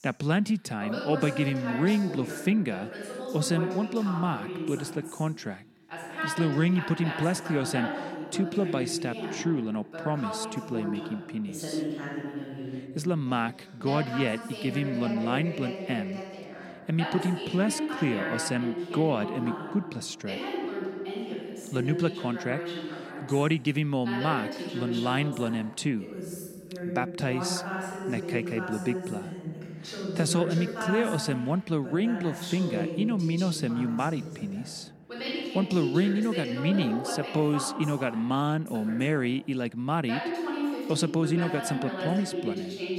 now plenty time, or by giving ring blow finger, or some one blow mark blow this like contract. this little ring you put in plus clear, same, two play by step, true, lo promise, two play making pinis. Is the mark, God yet, e give him lun line blun M, and me put him plus clear osem God, and me good plus stre La nuple contract, God give him more mark, lon line blun M two Baptize, na big pla. Taso, e me clear or some, one plur ring blu finger, ino mino sem you marit pinis. One plur ring ino got meaning, suppose ino got man or Mary, e like marit, or suppose ino got some promise blun